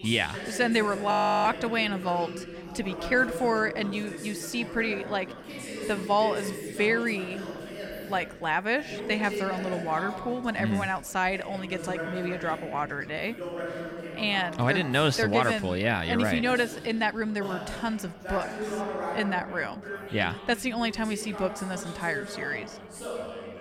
Yeah. And they were locked away in a vault to be cared for and you you see pretty like the vault is very like lavish. They have their own little water pool when mm-hmm. everyone outside only gets like maybe a drop of water a day. And Oh, I didn't notice the waterfall. Yeah, you're right. And if right. you notice in that room there were tons of books in that room. Yeah. That's the only time we see books in this entire series.